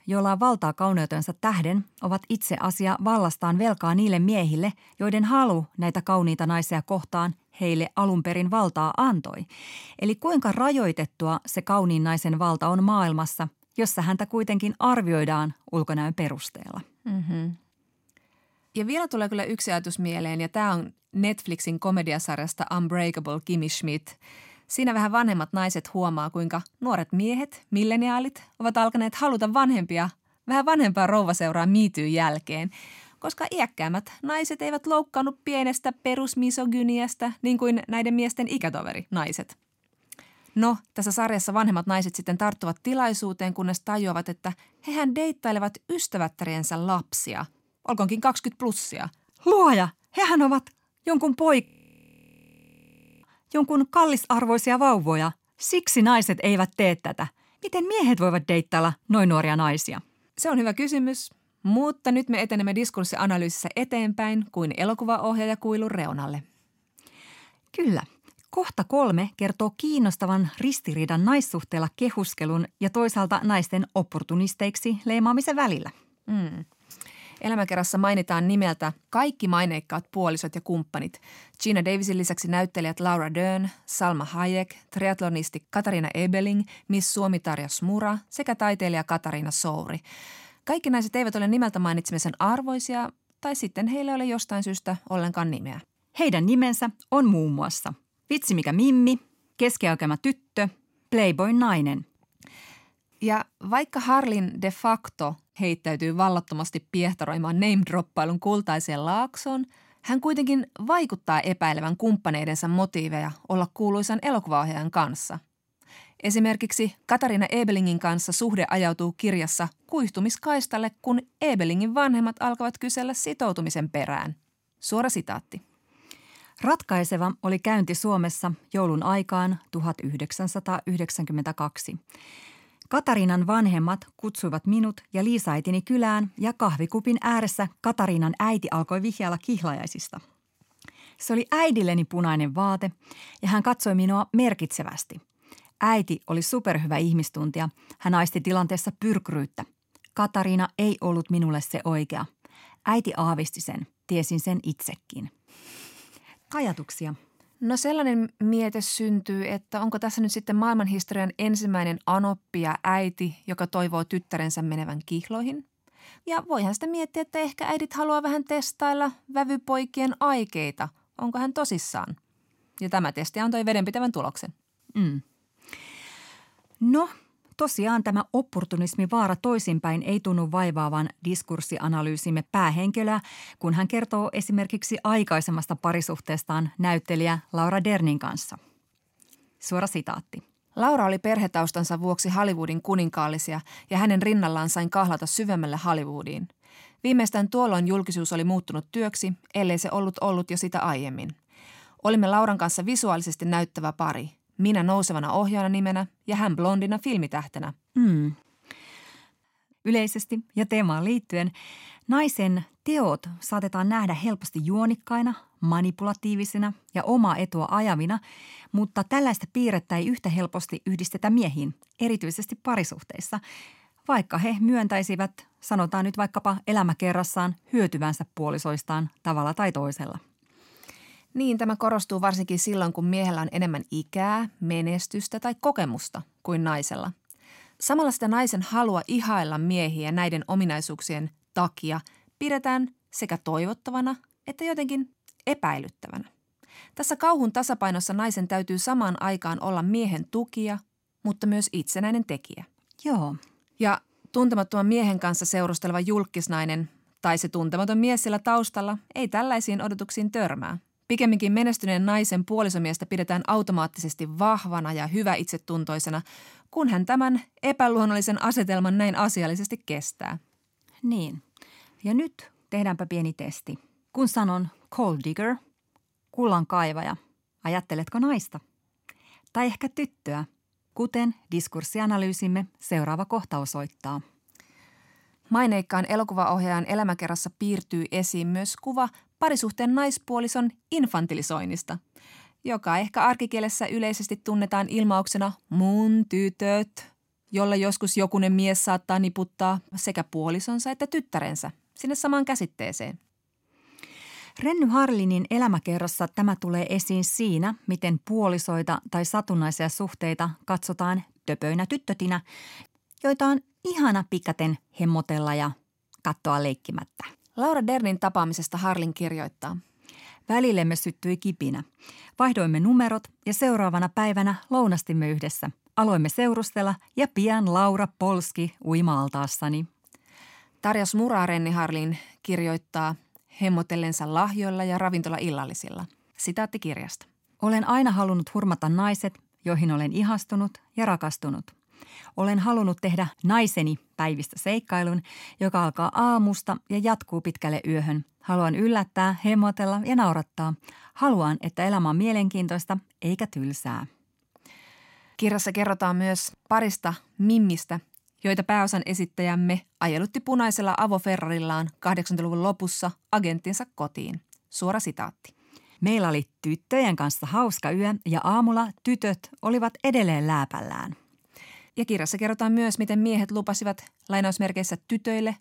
joilla on valtaa kauneutensa tähden, ovat itse asia vallastaan velkaa niille miehille, joiden halu näitä kauniita naisia kohtaan heille alun perin valtaa antoi. Eli kuinka rajoitettua se kauniin naisen valta on maailmassa, jossa häntä kuitenkin arvioidaan ulkonäön perusteella. Mm-hmm. Ja vielä tulee kyllä yksi ajatus mieleen, ja tämä on Netflixin komediasarjasta Unbreakable Kimmy Schmidt. Siinä vähän vanhemmat naiset huomaa, kuinka nuoret miehet, milleniaalit, ovat alkaneet haluta vanhempia, vähän vanhempaa rouvaseuraa miityy jälkeen, koska iäkkäämmät naiset eivät loukkaannut pienestä perusmisogyniasta, niin kuin näiden miesten ikätoveri naiset. No, tässä sarjassa vanhemmat naiset sitten tarttuvat tilaisuuteen, kunnes tajuavat, että hehän deittailevat ystävättäriensä lapsia. Olkoonkin 20 plussia. Luoja, hehän ovat jonkun poikasia. jonkun kallisarvoisia vauvoja. Siksi naiset eivät tee tätä. Miten miehet voivat deittailla noin nuoria naisia? Se on hyvä kysymys, mutta nyt me etenemme diskurssianalyysissä eteenpäin kuin elokuvaohjaaja kuilu reunalle. Kyllä. Kohta kolme kertoo kiinnostavan ristiriidan naissuhteella kehuskelun ja toisaalta naisten opportunisteiksi leimaamisen välillä. Mm. Elämäkerrassa mainitaan nimeltä kaikki maineikkaat puolisot ja kumppanit. Gina Davisin lisäksi näyttelijät Laura Dern, Salma Hayek, triatlonisti Katarina Ebeling, miss missuomitarja Smura sekä taiteilija Katarina Souri. Kaikki naiset eivät ole nimeltä mainitsemisen arvoisia tai sitten heillä ei ole jostain syystä ollenkaan nimeä. Heidän nimensä on muun muassa... Vitsi mikä mimmi, keskiaikema tyttö, playboy nainen. Ja vaikka Harlin de facto heittäytyy vallattomasti piehtaroimaan name-droppailun kultaiseen laaksoon, hän kuitenkin vaikuttaa epäilevän kumppaneidensa motiiveja olla kuuluisan elokuvaohjaajan kanssa. Esimerkiksi Katarina Ebelingin kanssa suhde ajautuu kirjassa kuihtumiskaistalle, kun Ebelingin vanhemmat alkavat kysellä sitoutumisen perään. Suora sitaatti. Ratkaiseva oli käynti Suomessa joulun aikaan 1992. Katarinan vanhemmat kutsuivat minut ja liisa kylään ja kahvikupin ääressä Katarinan äiti alkoi vihjailla kihlajaisista. Se oli äidilleni punainen vaate ja hän katsoi minua merkitsevästi. Äiti oli superhyvä ihmistuntija. Hän aisti tilanteessa pyrkryyttä. Katariina ei ollut minulle se oikea. Äiti aavisti sen. Tiesin sen itsekin ajatuksia? No sellainen miete syntyy, että onko tässä nyt sitten maailmanhistorian ensimmäinen anoppi äiti, joka toivoo tyttärensä menevän kihloihin. Ja voihan sitä miettiä, että ehkä äidit haluaa vähän testailla vävypoikien aikeita. Onko hän tosissaan? Ja tämä testi antoi vedenpitävän tuloksen. Mm. No, tosiaan tämä opportunismi vaara toisinpäin ei tunnu vaivaavan diskurssianalyysimme päähenkilöä, kun hän kertoo esimerkiksi aikaisemmasta parisuhteestaan näyttelijä Laura Dernin kanssa. Suora sitaatti. Laura oli perhetaustansa vuoksi Hollywoodin kuninkaallisia ja hänen rinnallaan sai kahlata syvemmälle Hollywoodiin. Viimeistään tuolloin julkisuus oli muuttunut työksi, ellei se ollut ollut jo sitä aiemmin. Olimme Lauran kanssa visuaalisesti näyttävä pari, minä nousevana ohjaana nimenä ja hän blondina filmitähtenä. Mm. Yleisesti ja teemaan liittyen, naisen teot saatetaan nähdä helposti juonikkaina, manipulatiivisina ja omaa etua ajavina, mutta tällaista piirrettä ei yhtä helposti yhdistetä miehiin, erityisesti parisuhteissa, vaikka he myöntäisivät, sanotaan nyt vaikkapa elämäkerrassaan, hyötyvänsä puolisoistaan tavalla tai toisella. Niin, tämä korostuu varsinkin silloin, kun miehellä on enemmän ikää, menestystä tai kokemusta kuin naisella. Samalla sitä naisen halua ihailla miehiä näiden ominaisuuksien takia pidetään sekä toivottavana että jotenkin epäilyttävänä. Tässä kauhun tasapainossa naisen täytyy samaan aikaan olla miehen tukija, mutta myös itsenäinen tekijä. Joo. Ja tuntemattoman miehen kanssa seurusteleva julkisnainen tai se tuntematon mies sillä taustalla ei tällaisiin odotuksiin törmää. Pikemminkin menestyneen naisen puolisomiestä pidetään automaattisesti vahvana ja hyvä itsetuntoisena, kun hän tämän epäluonnollisen asetelman näin asiallisesti kestää. Niin. Ja nyt tehdäänpä pieni testi. Kun sanon cold digger, kullan kaivaja, ajatteletko naista? Tai ehkä tyttöä, kuten diskurssianalyysimme seuraava kohta osoittaa. Maineikkaan elokuvaohjaajan elämäkerrassa piirtyy esiin myös kuva parisuhteen naispuolison infantilisoinnista, joka ehkä arkikielessä yleisesti tunnetaan ilmauksena mun tytöt, jolle joskus jokunen mies saattaa niputtaa sekä puolisonsa että tyttärensä sinne samaan käsitteeseen. Renny Harlinin elämäkerrossa tämä tulee esiin siinä, miten puolisoita tai satunnaisia suhteita katsotaan töpöinä tyttötinä, joita on ihana pikaten hemmotella ja katsoa leikkimättä. Laura Dernin tapaamisesta Harlin kirjoittaa. Välillemme syttyi kipinä. Vaihdoimme numerot ja seuraavana päivänä lounastimme yhdessä. Aloimme seurustella ja pian Laura Polski uimaaltaassani. Tarjas murarenni Harlin kirjoittaa, hemmotellensa lahjoilla ja ravintolaillallisilla. Sitaatti kirjasta. Olen aina halunnut hurmata naiset, joihin olen ihastunut ja rakastunut. Olen halunnut tehdä naiseni päivistä seikkailun, joka alkaa aamusta ja jatkuu pitkälle yöhön. Haluan yllättää, hemmotella ja naurattaa. Haluan, että elämä on mielenkiintoista eikä tylsää. Kirjassa kerrotaan myös parista mimmistä, joita pääosan esittäjämme ajelutti punaisella avoferrillaan 80-luvun lopussa agenttinsa kotiin. Suora sitaatti. Meillä oli tyttöjen kanssa hauska yö ja aamulla tytöt olivat edelleen lääpällään. Ja kirjassa kerrotaan myös, miten miehet lupasivat lainausmerkeissä tytöille